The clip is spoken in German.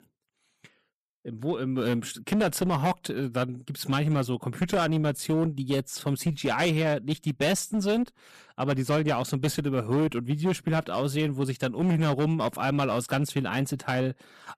wo im Kinderzimmer hockt, dann gibt es manchmal so Computeranimationen, die jetzt vom CGI her nicht die besten sind, aber die sollen ja auch so ein bisschen überhöht und videospielhaft aussehen, wo sich dann um ihn herum auf einmal aus ganz vielen Einzelteilen